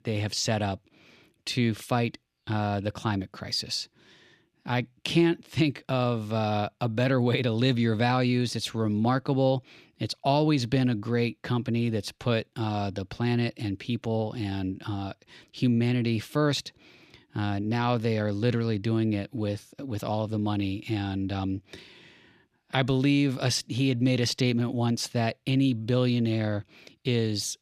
they have set up to fight uh, the climate crisis. I can't think of uh, a better way to live your values. It's remarkable. It's always been a great company that's put uh, the planet and people and uh, humanity first. Uh, now they are literally doing it with, with all of the money. And um, I believe a, he had made a statement once that any billionaire is.